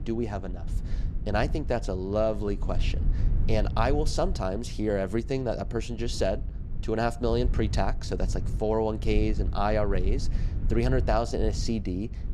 do we have enough? And I think that's a lovely question. And I will sometimes hear everything that a person just said. Two and a half million pre-tax. So that's like 401ks and IRAs. 300,000 in a CD.